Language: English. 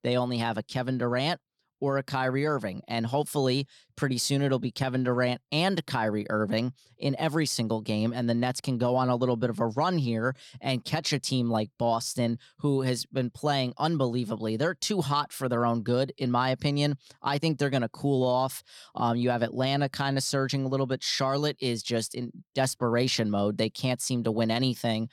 they only have a Kevin Durant. Or a Kyrie Irving. And hopefully, pretty soon, it'll be Kevin Durant and Kyrie Irving in every single game. And the Nets can go on a little bit of a run here and catch a team like Boston, who has been playing unbelievably. They're too hot for their own good, in my opinion. I think they're going to cool off. Um, you have Atlanta kind of surging a little bit. Charlotte is just in desperation mode. They can't seem to win anything.